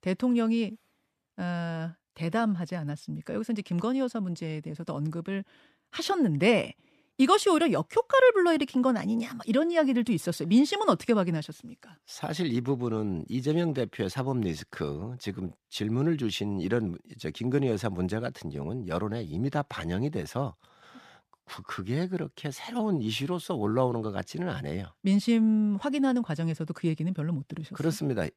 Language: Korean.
대통령이, 어, 대담하지 않았습니까? 여기서 이제 김건희 여사 문제에 대해서도 언급을 하셨는데, 이것이 오히려 역효과를 불러일으킨 건 아니냐 뭐 이런 이야기들도 있었어요 민심은 어떻게 확인하셨습니까 사실 이 부분은 이재명 대표의 사법 리스크 지금 질문을 주신 이런 김근희 여사 문제 같은 경우는 여론에 이미 다 반영이 돼서 그게 그렇게 새로운 이슈로서 올라오는 것 같지는 않아요 민심 확인하는 과정에서도 그 얘기는 별로 못들으셨요 그렇습니다